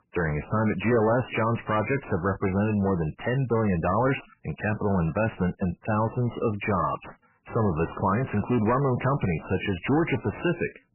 during his time at gls john's projects have represented more than 10 billion dollars in capital investment and thousands of jobs some of his clients include well-known companies such as georgia pacific